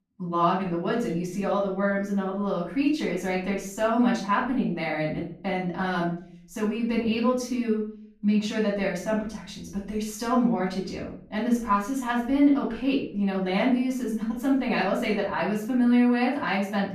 log in the woods, and you see all the worms and all the little creatures, right? There's so much happening there, and it, and um. So we've been able to make sure that there are some protections, but there's still more to do. And this process has been opaque. You know, land use is not something I will say that I was familiar with. I've spent